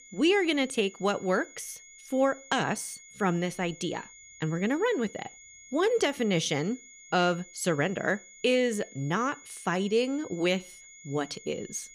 we are gonna take what works for us from this idea and we're gonna run with it. One definition of surrender is not fighting with. What is.